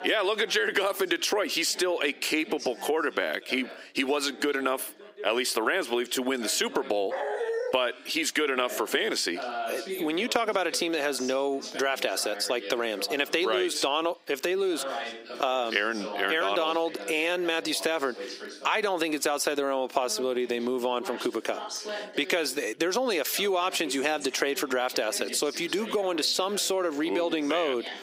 yeah look at jared goff in detroit he's still a capable quarterback he he wasn't good enough at least the rams believe to win the super bowl but he's good enough for fantasy when you talk about a team that has no draft assets like the rams and if they right. lose donald if they lose um, aaron, aaron, aaron donald. donald and matthew stafford I don't think it's outside the realm of possibility they move on from Cooper Cup because they, there's only a few options you have to trade for draft assets. So if you do go into some sort of rebuilding Ooh, mode